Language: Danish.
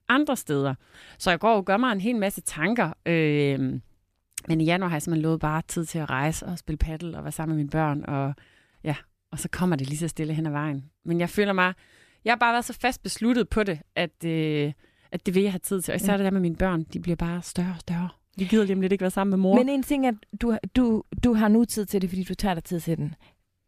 andre steder. Så jeg går og gør mig en hel masse tanker. Øh, men i januar har jeg simpelthen lovet bare tid til at rejse og spille paddle og være sammen med mine børn. Og ja, og så kommer det lige så stille hen ad vejen. Men jeg føler mig, jeg har bare været så fast besluttet på det, at, øh, at det vil jeg have tid til. Og især ja. det der med mine børn, de bliver bare større og større. de gider dem lidt ikke være sammen med mor. Men en ting er, at du, du, du har nu tid til det, fordi du tager dig tid til den.